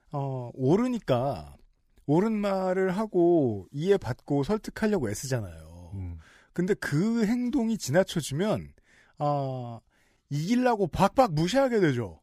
어~ 옳으니까 옳은 말을 하고 이해받고 설득하려고 애쓰잖아요 음. 근데 그 행동이 지나쳐지면 아~ 어, 이길라고 박박 무시하게 되죠